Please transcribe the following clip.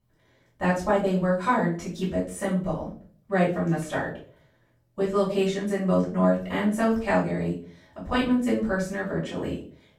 that's why they work hard to keep it simple right from the start with locations in both north and south calgary appointments in person or virtually